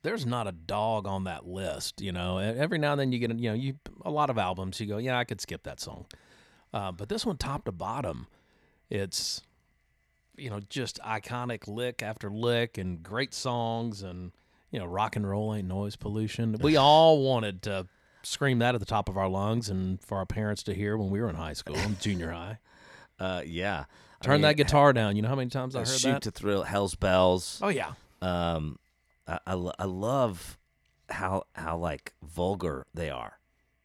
there's not a dog on that list, you know. every now and then you get, you know, you a lot of albums you go, yeah, I could skip that song, uh, but this one, top to bottom, it's, you know, just iconic lick after lick and great songs and, you know, rock and roll ain't noise pollution. We all wanted to scream that at the top of our lungs and for our parents to hear when we were in high school junior high, uh, yeah. I Turn mean, that guitar I, down. You know how many times I, I heard shoot that. Shoot to thrill, Hell's bells. Oh yeah. Um, I, I, lo- I love how how like vulgar they are.